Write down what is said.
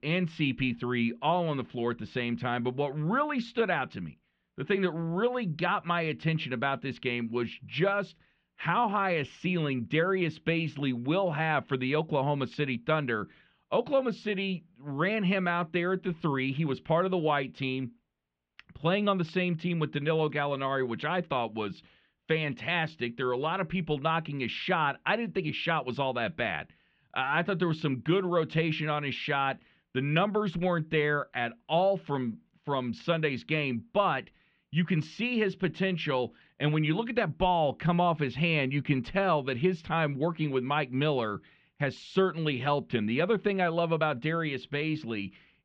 and CP3 all on the floor at the same time. But what really stood out to me, the thing that really got my attention about this game, was just how high a ceiling Darius Baisley will have for the Oklahoma City Thunder. Oklahoma City ran him out there at the three. He was part of the white team, playing on the same team with Danilo Gallinari, which I thought was fantastic. There are a lot of people knocking his shot. I didn't think his shot was all that bad. I thought there was some good rotation on his shot. The numbers weren't there at all from from Sunday's game, but you can see his potential. And when you look at that ball come off his hand, you can tell that his time working with Mike Miller has certainly helped him. The other thing I love about Darius Baisley